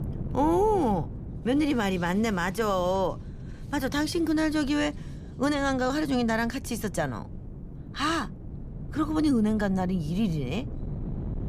어 며느리 말이 맞네, 맞아맞아 맞아, 당신 그날 저기 왜 은행 안 가고 하루 종일 나랑 같이 있었잖아. 아 그러고 보니 은행 간 날이 일일이네. 응.